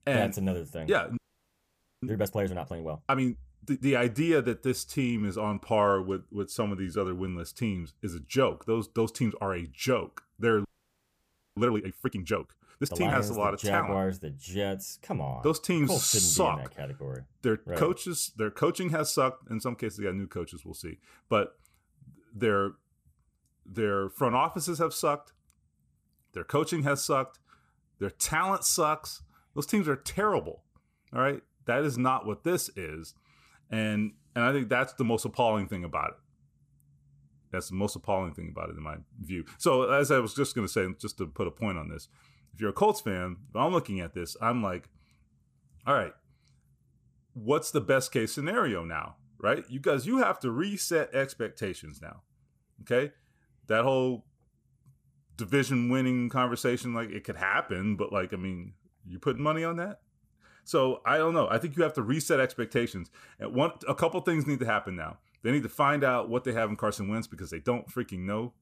And, that's another thing. Yeah, their best players are not playing well. I mean. The, the idea that this team is on par with, with some of these other winless teams is a joke. Those those teams are a joke. They're literally a freaking joke. This the team Lions, has a lot the of Jaguars, talent. The Jets, come on, those teams Cole shouldn't suck. Be in that category. Their right? coaches, their coaching has sucked. In some cases, they got new coaches. We'll see, but their their front offices have sucked. Their coaching has sucked. Their talent sucks. Those teams are terrible. All right, that is not what this is. And, and I think that's the most appalling thing about it that's the most appalling thing about it in my view. So as I was just gonna say just to put a point on this, if you're a Colts fan I'm looking at this I'm like all right what's the best case scenario now right you guys you have to reset expectations now okay that whole division winning conversation like it could happen but like I mean you put money on that? So, I don't know. I think you have to reset expectations. And one, a couple things need to happen now. They need to find out what they have in Carson Wentz because they don't freaking know